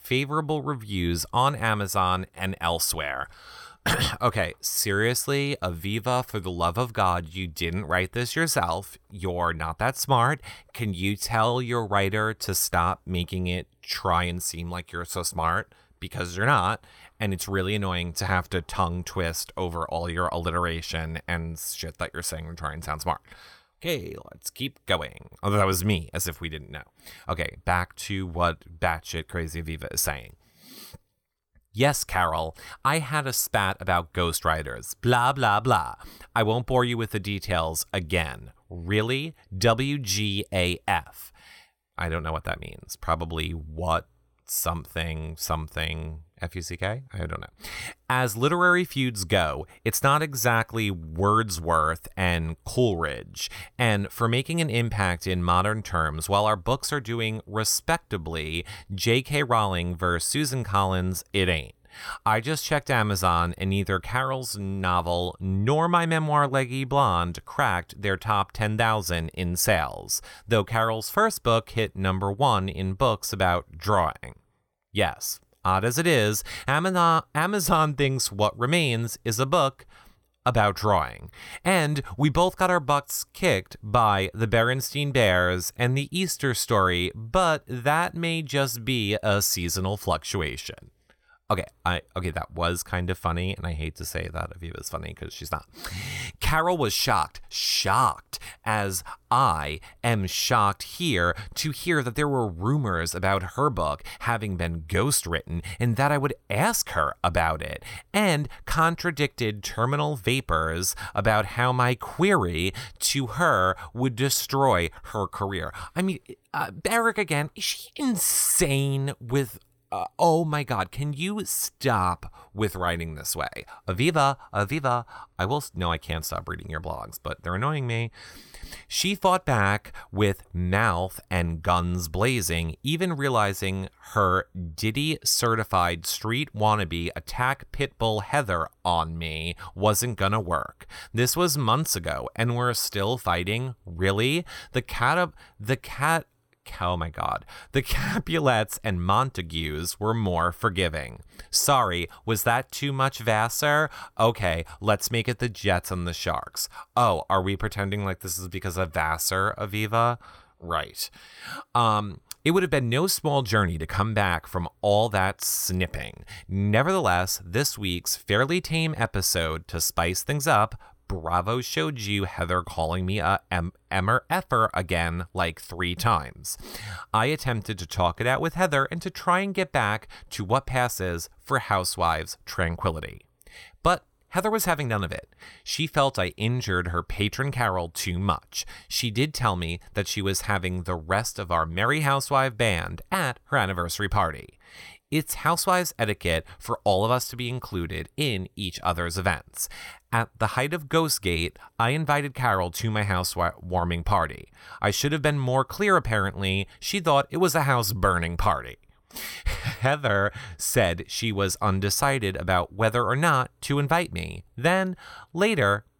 reviews on Amazon and elsewhere. okay, seriously, Aviva, for the love of God, you didn't write this yourself. You're not that smart. Can you tell your writer to stop making it try and seem like you're so smart? Because you're not. And it's really annoying to have to tongue twist over all your alliteration and shit that you're saying to try and sound smart. Okay, let's keep going. Although that was me, as if we didn't know. Okay, back to what batshit crazy Aviva is saying. Yes, Carol, I had a spat about ghostwriters. Blah, blah, blah. I won't bore you with the details again. Really? W G A F. I don't know what that means. Probably what something, something. F U C K? I don't know. As literary feuds go, it's not exactly Wordsworth and Coleridge. And for making an impact in modern terms, while our books are doing respectably, J.K. Rowling versus Susan Collins, it ain't. I just checked Amazon and neither Carol's novel nor my memoir, Leggy Blonde, cracked their top 10,000 in sales, though Carol's first book hit number one in books about drawing. Yes odd as it is amazon thinks what remains is a book about drawing and we both got our butts kicked by the berenstain bears and the easter story but that may just be a seasonal fluctuation Okay, I okay that was kind of funny, and I hate to say that Aviva's funny because she's not. Carol was shocked, shocked as I am shocked here to hear that there were rumors about her book having been ghostwritten, and that I would ask her about it, and contradicted terminal vapors about how my query to her would destroy her career. I mean, uh, Eric, again, is she insane with? Uh, oh my god, can you stop with writing this way? Aviva, Aviva, I will... S- no, I can't stop reading your blogs, but they're annoying me. She fought back with mouth and guns blazing, even realizing her Diddy-certified street wannabe attack pitbull Heather on me wasn't gonna work. This was months ago, and we're still fighting? Really? The cat of- the cat oh my god the capulets and montagues were more forgiving sorry was that too much vassar okay let's make it the jets and the sharks oh are we pretending like this is because of vassar aviva right um it would have been no small journey to come back from all that snipping nevertheless this week's fairly tame episode to spice things up Bravo showed you Heather calling me a Emmer Effer again like three times. I attempted to talk it out with Heather and to try and get back to what passes for Housewives' tranquility. But Heather was having none of it. She felt I injured her patron Carol too much. She did tell me that she was having the rest of our Merry Housewife band at her anniversary party. It's housewives' etiquette for all of us to be included in each other's events. At the height of Ghostgate, I invited Carol to my housewarming party. I should have been more clear, apparently. She thought it was a house burning party. Heather said she was undecided about whether or not to invite me. Then, later,